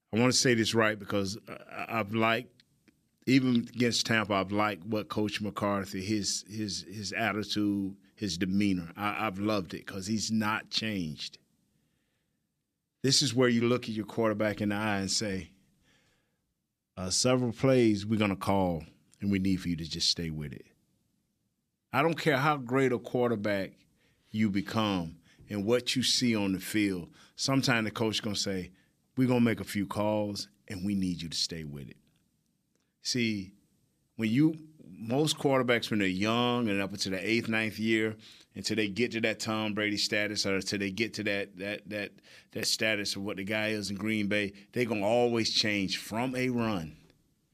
I want to say this right because I've liked even against Tampa, I've liked what Coach McCarthy, his his his attitude, his demeanor. I've loved it because he's not changed. This is where you look at your quarterback in the eye and say, uh, "Several plays we're going to call, and we need for you to just stay with it." I don't care how great a quarterback you become and what you see on the field. Sometimes the coach going to say. We're gonna make a few calls and we need you to stay with it. See, when you most quarterbacks when they're young and up until the eighth, ninth year, until they get to that Tom Brady status, or until they get to that that that that status of what the guy is in Green Bay, they're gonna always change from a run